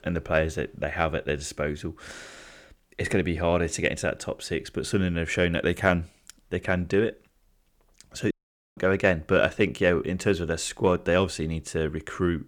and the players that they have at their disposal. It's going to be harder to get into that top six, but they have shown that they can they can do it. So go again? But I think, yeah, in terms of their squad, they obviously need to recruit